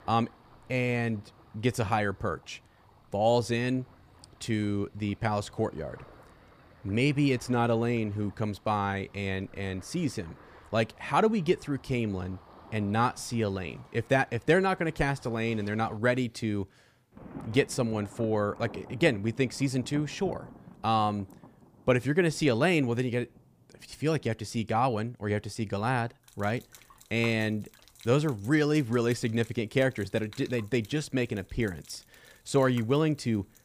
Um, and, Gets a higher perch, falls in to the palace courtyard. Maybe it's not Elaine who comes by and, and sees him. Like, how do we get through Camelin and not see Elaine? If that if they're not going to cast Elaine and they're not ready to get someone for, like, again, we think season two, sure. Um, but if you're going to see Elaine, well, then you get, if you feel like you have to see Gawain or you have to see Galad, right? And, those are really, really significant characters that are, they, they just make an appearance. So, are you willing to,